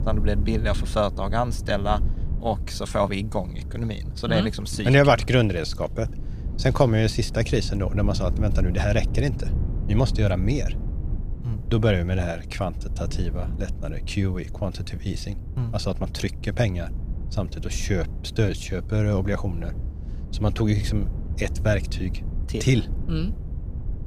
Det blir det billigare för företag att anställa och så får vi igång ekonomin. Så mm. det är liksom Men det har varit grundredskapet. Sen kommer ju den sista krisen då, när man sa att vänta nu, det här räcker inte, vi måste göra mer. Mm. Då börjar vi med det här kvantitativa lättnader, QE, quantitative easing. Mm. Alltså att man trycker pengar samtidigt och köper, stödköper obligationer. Så man tog liksom ett verktyg mm. till.